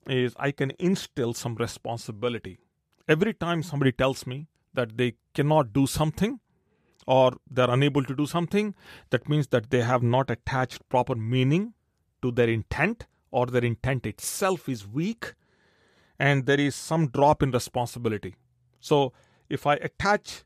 is I can instill some responsibility. Every time somebody tells me that they cannot do something, or they are unable to do something that means that they have not attached proper meaning to their intent or their intent itself is weak and there is some drop in responsibility so if i attach